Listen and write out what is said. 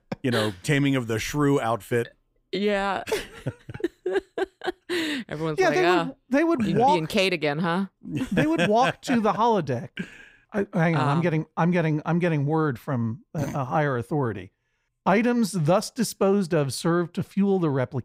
you know, taming of the shrew outfit. yeah. Everyone's yeah, like, yeah, they, oh, they would you'd walk, be in Kate again, huh? they would walk to the holodeck. I, hang uh-huh. on, I'm getting, I'm getting, I'm getting word from a, a higher authority. Items thus disposed of serve to fuel the